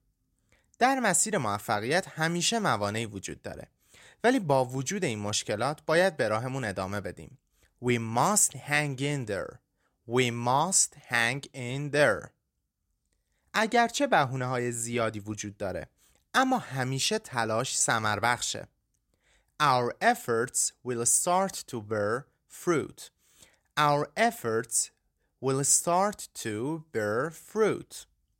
در مسیر موفقیت همیشه موانعی وجود داره. ولی با وجود این مشکلات باید به راهمون ادامه بدیم. we must hang in there. we must hang in there. اگر چه بهونه های زیادی وجود داره اما همیشه تلاش سمر بخشه our efforts will start to bear fruit our efforts will start to bear fruit